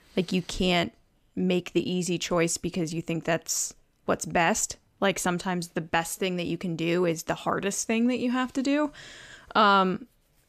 Like you can't make the easy choice because you think that's what's best. Like, sometimes the best thing that you can do is the hardest thing that you have to do. Um,